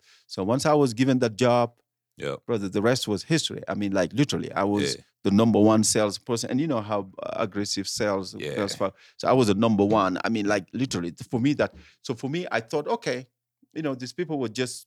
So, once I was given that job, yep. brother, the rest was history. I mean, like, literally, I was yeah. the number one salesperson. And you know how aggressive sales are. Yeah. So, I was the number one. I mean, like, literally. For me, that... So, for me, I thought, okay, you know, these people were just...